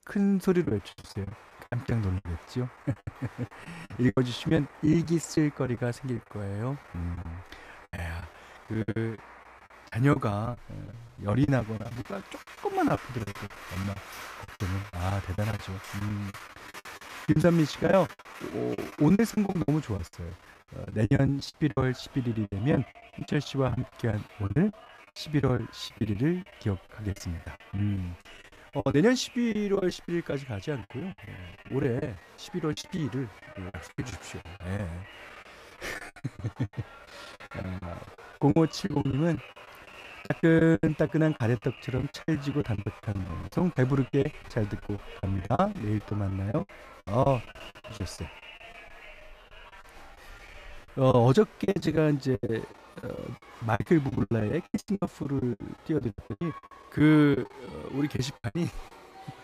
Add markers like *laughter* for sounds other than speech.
큰 소리로 외쳐주세요. 깜짝 놀라겠지요. *laughs* 읽어주시면 일기 쓸거리가 생길 거예요. 음, 에야, 그 자녀가 열이 나거나 뭐가 조금만 아프더라도 엄마 걱정은 아 대단하죠. 음, 김선민 씨가요. 오, 오늘 선곡 너무 좋았어요. 어, 내년 11월 11일이 되면 현철 씨와 함께한 오늘. 11월 1 1일을 기억하겠습니다. 음. 어, 내년 1 1월1 1일까지 가지 않고요. 어, 올해 11월 12일을 약속해 주십시오. 예. 아, *laughs* 공오70 어, 님은 따끈따끈한 가래떡처럼 찰지고 단백한 방송 배부르게 잘 듣고 갑니다. 내일 또 만나요. 어, 해 주셨어요. 어, 어저께 제가 이제 어 마이클 부블라의 키싱어프를 띄워드렸더니, 그, 우리 게시판이,